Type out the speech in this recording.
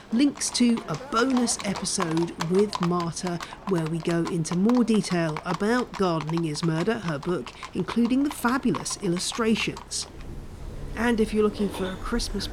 links to a bonus episode with Marta, where we go into more detail about Gardening Is Murder, her book, including the fabulous illustrations. And if you're looking for a Christmas